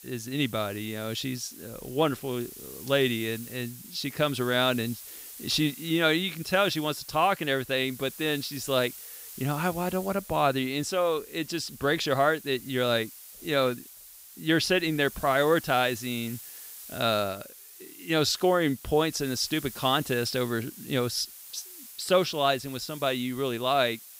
as anybody, you know, she's a wonderful lady and, and she comes around and she, you know, you can tell she wants to talk and everything, but then she's like, you know, I, well, I don't want to bother you, and so it just breaks your heart that you're like, you know, you're sitting there prioritizing, uh, you know, scoring points in a stupid contest over, you know, s- s- socializing with somebody you really like, uh,